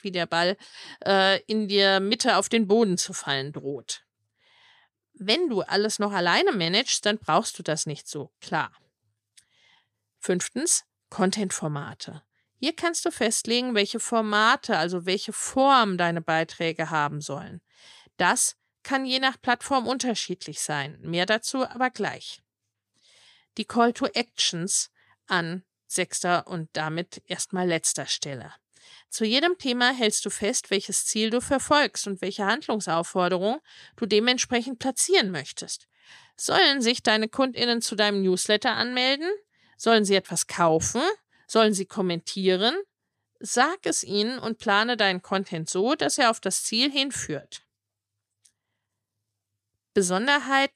der Ball äh, in der Mitte auf den Boden zu fallen droht. Wenn du alles noch alleine managst, dann brauchst du das nicht so, klar. Fünftens, Content-Formate. Hier kannst du festlegen, welche Formate, also welche Form deine Beiträge haben sollen. Das kann je nach Plattform unterschiedlich sein, mehr dazu aber gleich. Die Call to Actions an sechster und damit erstmal letzter Stelle. Zu jedem Thema hältst du fest, welches Ziel du verfolgst und welche Handlungsaufforderung du dementsprechend platzieren möchtest. Sollen sich deine Kundinnen zu deinem Newsletter anmelden? Sollen sie etwas kaufen? Sollen sie kommentieren? Sag es ihnen und plane deinen Content so, dass er auf das Ziel hinführt.